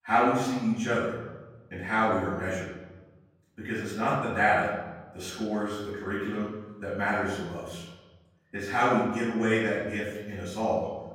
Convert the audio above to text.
How we see each other and how we are measured. Because it's not the data, the scores, the curriculum that matters the most. It's how we give away that gift in us all